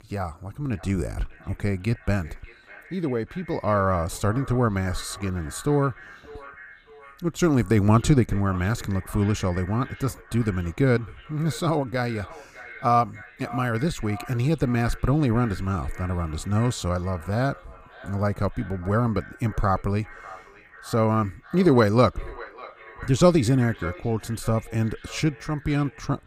Yeah, like I'm going to do that. Okay, get bent. Either way, people are uh, starting to wear masks again in the store. but certainly, if they want to, they can wear a mask and look foolish all they want. It doesn't do them any good. So, guy, yeah at Meyer this week and he had the mask but only around his mouth not around his nose so I love that I like how people wear them but improperly so um either way look there's all these inaccurate quotes and stuff and should Trump be on tr-